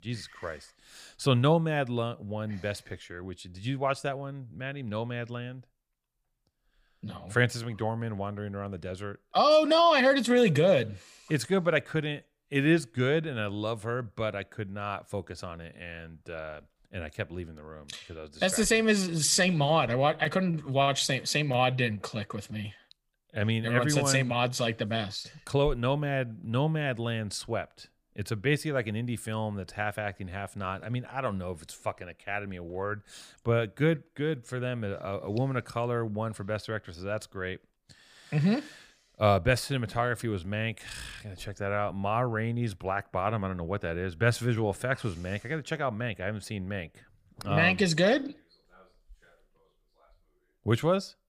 jesus christ so nomad La- one best picture which did you watch that one Maddie? nomad land no francis McDormand wandering around the desert oh no i heard it's really good it's good but i couldn't it is good and i love her but i could not focus on it and uh, and i kept leaving the room cuz that's the same as same mod i wa- I couldn't watch same Saint- same mod didn't click with me i mean everyone, everyone, everyone said same mod's like the best Clo- nomad nomad land swept it's a basically like an indie film that's half acting, half not. I mean, I don't know if it's fucking Academy Award, but good, good for them. A, a woman of color won for best director, so that's great. Mm-hmm. Uh, best cinematography was Mank. Gotta check that out. Ma Rainey's Black Bottom. I don't know what that is. Best visual effects was Mank. I gotta check out Mank. I haven't seen Mank. Mank um, is good. Which was.